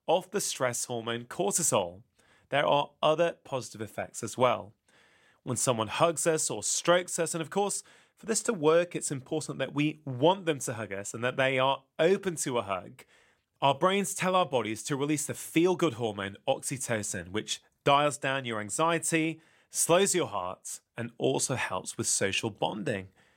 of the stress hormone cortisol. There are other positive effects as well when someone hugs us or strokes us and of course for this to work it's important that we want them to hug us and that they are open to a hug our brains tell our bodies to release the feel good hormone oxytocin which dials down your anxiety slows your heart and also helps with social bonding